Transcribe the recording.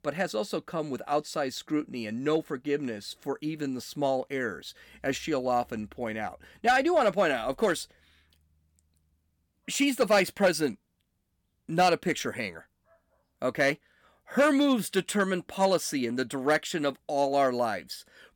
but has also come with outside scrutiny and no forgiveness for even the small errors, as she'll often point out. Now, I do want to point out, of course, she's the vice president, not a picture hanger. Okay? Her moves determine policy in the direction of all our lives.